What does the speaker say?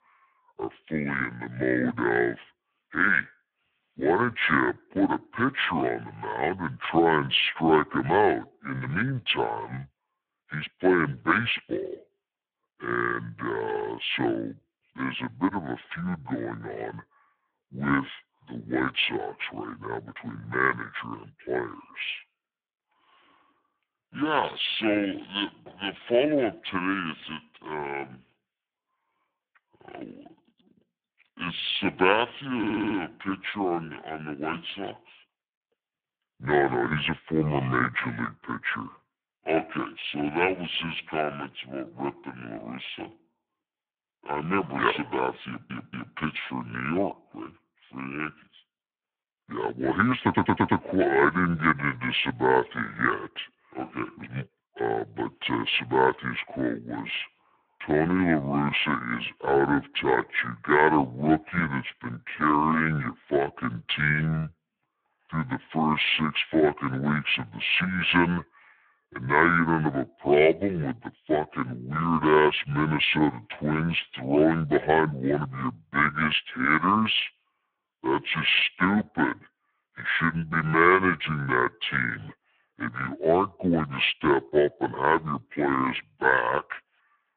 are fully in the mode of, hey, why don't you put a pitcher on the mound and try and strike him out? In the meantime, he's playing baseball, and uh, so there's a bit of a feud going on. With the White Sox right now, between manager and players, yeah. So the the follow up today is it, um, uh, is Sabathia a pitcher on, on the White Sox? No, no, he's a former major league pitcher. Okay, so that was his comments about Rip and Larusa. I remember yeah. Sabathia pitched for New York, right, for the Yankees. Yeah. Well, here's the quote. I didn't get into Sabathia yet. Okay. It was, uh, but uh, Sabathia's quote was, "Tony Larusa is out of touch. You got a rookie that's been carrying your fucking team." Through the first six fucking weeks of the season, and now you don't have a problem with the fucking weird-ass Minnesota Twins throwing behind one of your biggest hitters. That's just stupid. He shouldn't be managing that team. If you aren't going to step up and have your players back,